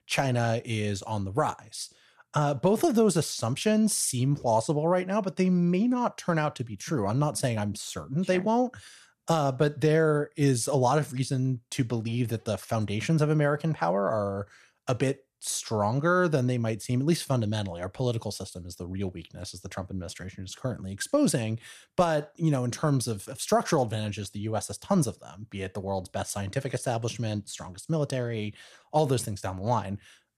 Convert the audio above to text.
China is on the rise. Uh, both of those assumptions seem plausible right now, but they may not turn out to be true. I'm not saying I'm certain okay. they won't, uh, but there is a lot of reason to believe that the foundations of American power are a bit stronger than they might seem at least fundamentally our political system is the real weakness as the trump administration is currently exposing but you know in terms of structural advantages the us has tons of them be it the world's best scientific establishment strongest military all those things down the line